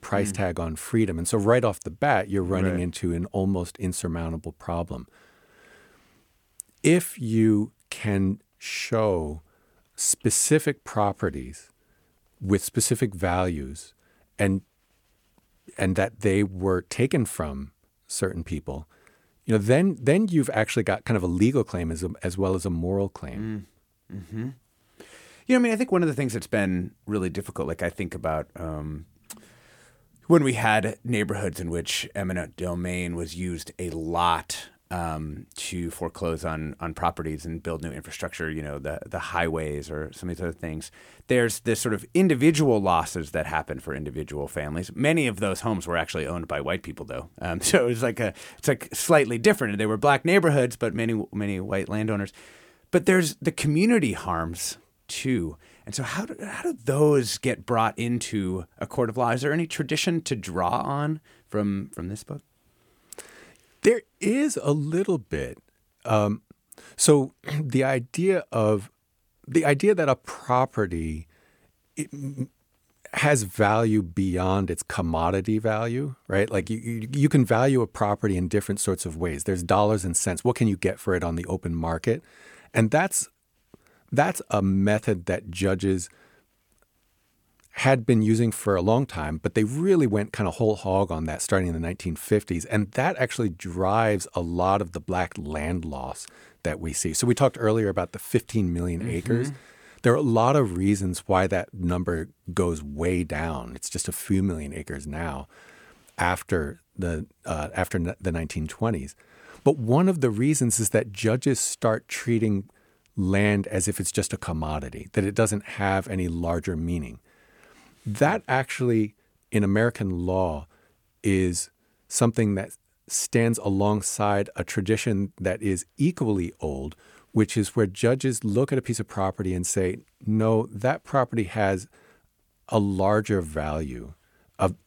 price mm. tag on freedom? And so right off the bat you're running right. into an almost insurmountable problem. If you can show specific properties with specific values and, and that they were taken from certain people, you know, then, then you've actually got kind of a legal claim as, a, as well as a moral claim. Mm. Mm-hmm. You know, I mean, I think one of the things that's been really difficult, like I think about um, when we had neighborhoods in which eminent domain was used a lot um, to foreclose on, on properties and build new infrastructure, you know, the, the highways or some of these other things. there's this sort of individual losses that happen for individual families. many of those homes were actually owned by white people, though. Um, so it was like a, it's like slightly different. they were black neighborhoods, but many many white landowners. but there's the community harms, too. and so how do, how do those get brought into a court of law? is there any tradition to draw on from, from this book? There is a little bit. Um, so, the idea of the idea that a property it has value beyond its commodity value, right? Like you, you, you can value a property in different sorts of ways. There's dollars and cents. What can you get for it on the open market? And that's that's a method that judges. Had been using for a long time, but they really went kind of whole hog on that starting in the 1950s, and that actually drives a lot of the black land loss that we see. So we talked earlier about the 15 million mm-hmm. acres. There are a lot of reasons why that number goes way down. It's just a few million acres now, after the uh, after the 1920s. But one of the reasons is that judges start treating land as if it's just a commodity, that it doesn't have any larger meaning. That actually, in American law, is something that stands alongside a tradition that is equally old, which is where judges look at a piece of property and say, no, that property has a larger value, a